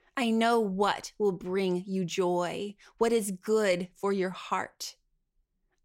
I know what will bring you joy, what is good for your heart.